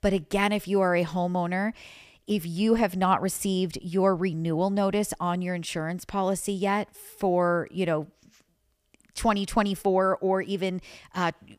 but again if you are a homeowner if you have not received your renewal notice on your insurance policy yet for you know 2024 or even uh,